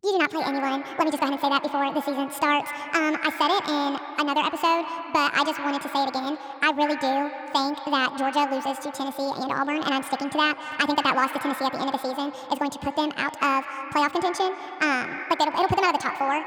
You do not play anyone. Let me just go ahead and say that before the season starts. Um, I said it in another episode, but I just wanted to say it again. I really do think that Georgia loses to Tennessee and Auburn and I'm sticking to that. I think that that loss to Tennessee at the end of the season is going to put them out of playoff contention. Um like they'll it'll, it'll put them out of the top 4